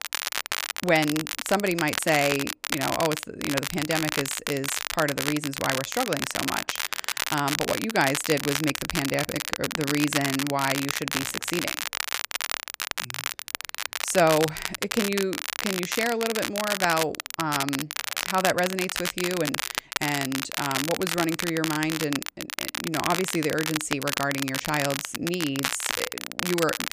When somebody might say, you know, oh, it's the, you know the pandemic is is part of the reasons why we're struggling so much, um, but what you guys did was make the pandemic the reason why you should be succeeding. So, can you can you share a little bit more about um, how that resonates with you, and and um, what was running through your mind, and, and, and you know, obviously the urgency regarding your child's needs. You were,